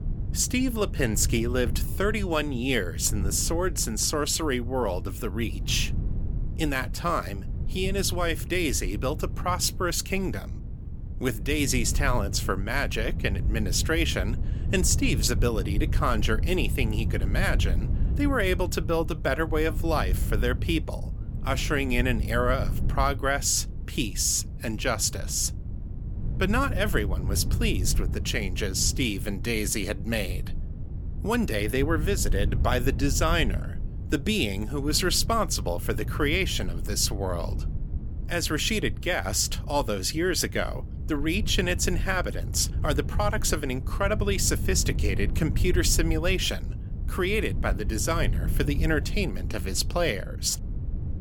Steve Lipinski lived 31 years in the swords and sorcery world of The Reach. In that time, he and his wife Daisy built a prosperous kingdom. With Daisy's talents for magic and administration, and Steve's ability to conjure anything he could imagine, they were able to build a better way of life for their people, ushering in an era of progress, peace, and justice. But not everyone was pleased with the changes Steve and Daisy had made. One day they were visited by the designer, the being who was responsible for the creation of this world. As Rashid had guessed all those years ago, the Reach and its inhabitants are the products of an incredibly sophisticated computer simulation created by the designer for the entertainment of his players.